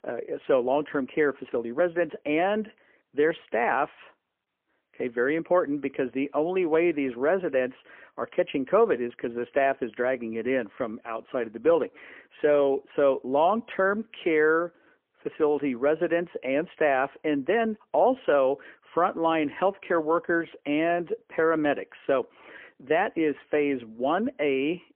uh, so long term care facility residents and their staff okay very important because the only way these residents are catching covid is because the staff is dragging it in from outside of the building so so long-term care facility residents and staff and then also frontline healthcare workers and paramedics so that is phase 1a